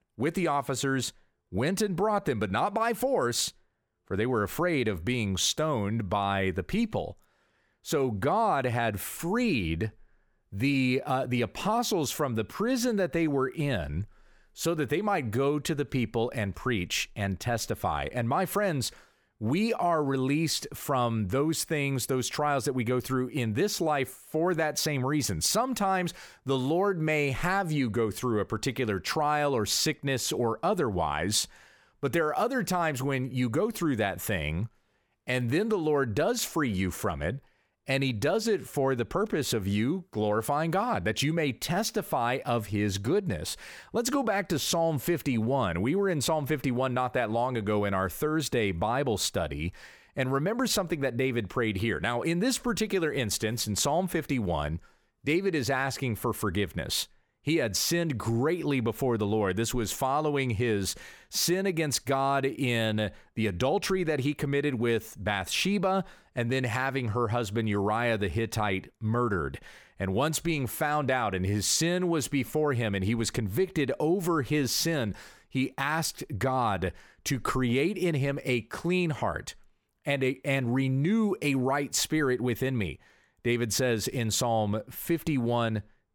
with the officers went and brought them, but not by force, for they were afraid of being stoned by the people. So God had freed the uh, the apostles from the prison that they were in so that they might go to the people and preach and testify and my friends we are released from those things those trials that we go through in this life for that same reason sometimes the lord may have you go through a particular trial or sickness or otherwise but there are other times when you go through that thing and then the lord does free you from it and he does it for the purpose of you glorifying God, that you may testify of his goodness. Let's go back to Psalm 51. We were in Psalm 51 not that long ago in our Thursday Bible study. And remember something that David prayed here. Now, in this particular instance, in Psalm 51, David is asking for forgiveness. He had sinned greatly before the Lord. This was following his sin against God in the adultery that he committed with Bathsheba, and then having her husband Uriah the Hittite murdered. And once being found out, and his sin was before him, and he was convicted over his sin, he asked God to create in him a clean heart and, a, and renew a right spirit within me. David says in Psalm 51.